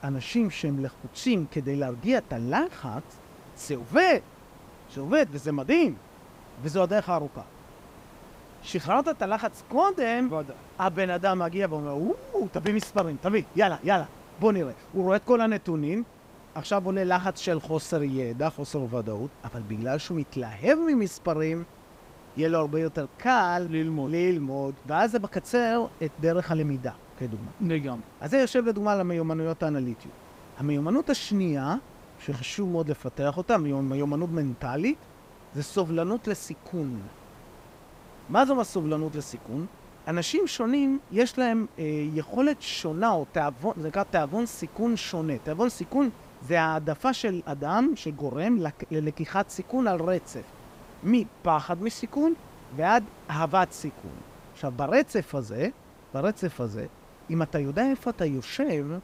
אנשים שהם לחפוצים כדי להרגיע את הלחץ, זה עובד. זה עובד, וזה מדהים, וזו הדרך הארוכה. שחררת את הלחץ קודם, בודו. הבן אדם מגיע ואומר, וואוו, תביא מספרים, תביא, יאללה, יאללה, בוא נראה. הוא רואה את כל הנתונים, עכשיו עונה לחץ של חוסר ידע, חוסר וודאות, אבל בגלל שהוא מתלהב ממספרים, יהיה לו הרבה יותר קל ללמוד, ללמוד, ללמוד. ואז זה מקצר את דרך הלמידה. כדוגמא. לגמרי. אז זה יושב לדוגמה על המיומנויות האנליטיות. המיומנות השנייה, שחשוב מאוד לפתח אותה, מיומנות מנטלית, זה סובלנות לסיכון. מה זו סובלנות לסיכון? אנשים שונים, יש להם אה, יכולת שונה, או תאבון, זה נקרא תיאבון סיכון שונה. תיאבון סיכון זה העדפה של אדם שגורם לק... ללקיחת סיכון על רצף. מפחד מסיכון ועד אהבת סיכון. עכשיו, ברצף הזה, ברצף הזה, אם אתה יודע איפה אתה יושב,